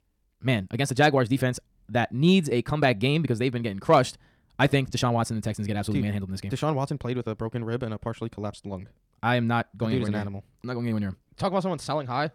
man, against the Jaguars defense that needs a comeback game because they've been getting crushed, I think Deshaun Watson and the Texans get absolutely manhandled in this game. Deshaun Watson played with a broken rib and a partially collapsed lung. I am not going the dude anywhere is an near an animal. I'm not going anywhere near him. Talk about someone selling high.